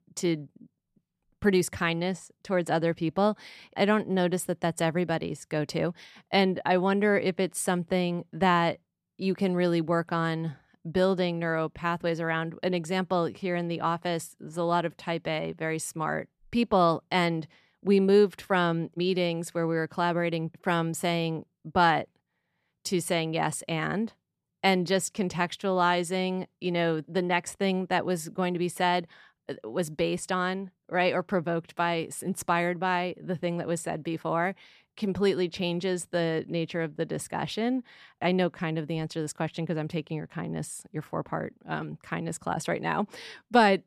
to produce kindness towards other people. I don't notice that that's everybody's go to. And I wonder if it's something that you can really work on. Building neural pathways around an example here in the office, there's a lot of type A, very smart people. And we moved from meetings where we were collaborating from saying but to saying yes and, and just contextualizing, you know, the next thing that was going to be said was based on, right, or provoked by, inspired by the thing that was said before completely changes the nature of the discussion i know kind of the answer to this question because i'm taking your kindness your four part um, kindness class right now but